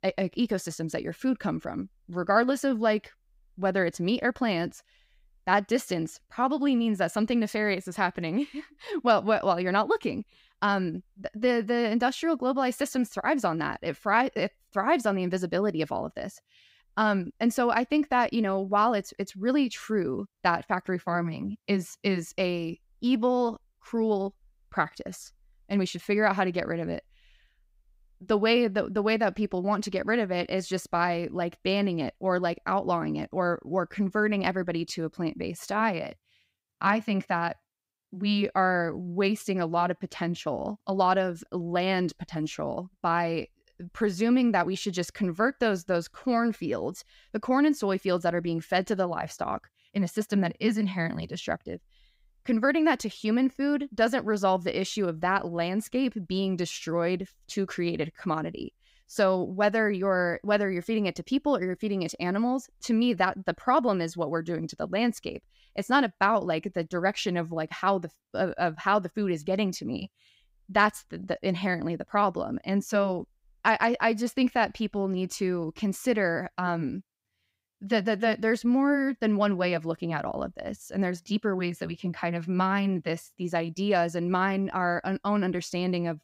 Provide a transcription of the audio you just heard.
ecosystems that your food come from, regardless of like whether it's meat or plants, that distance probably means that something nefarious is happening, well, while well, well, you're not looking, um, the the industrial globalized system thrives on that; it, fri- it thrives on the invisibility of all of this. Um, and so I think that you know while it's it's really true that factory farming is is a evil cruel practice and we should figure out how to get rid of it the way the, the way that people want to get rid of it is just by like banning it or like outlawing it or or converting everybody to a plant-based diet I think that we are wasting a lot of potential, a lot of land potential by, presuming that we should just convert those those corn fields, the corn and soy fields that are being fed to the livestock in a system that is inherently destructive, converting that to human food doesn't resolve the issue of that landscape being destroyed to create a commodity. So whether you're whether you're feeding it to people or you're feeding it to animals, to me that the problem is what we're doing to the landscape. It's not about like the direction of like how the f- of how the food is getting to me. That's the, the inherently the problem. And so I, I just think that people need to consider um, that the, the, there's more than one way of looking at all of this, and there's deeper ways that we can kind of mine this these ideas and mine our own understanding of